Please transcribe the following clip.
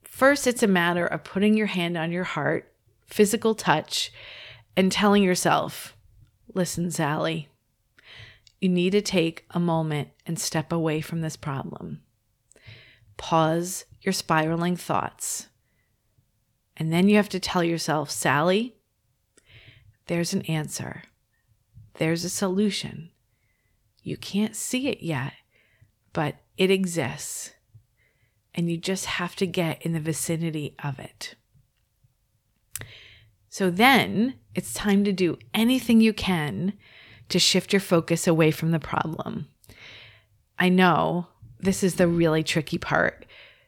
first, it's a matter of putting your hand on your heart, physical touch, and telling yourself, Listen, Sally, you need to take a moment and step away from this problem. Pause your spiraling thoughts. And then you have to tell yourself Sally, there's an answer, there's a solution. You can't see it yet, but it exists. And you just have to get in the vicinity of it. So then it's time to do anything you can to shift your focus away from the problem. I know this is the really tricky part